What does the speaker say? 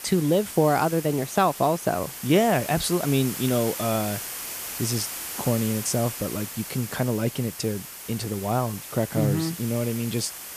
to live for other than yourself, also. Yeah, absolutely. I mean, you know, uh, this is corny in itself, but like you can kind of liken it to Into the Wild, crackers. Mm-hmm. You know what I mean? Just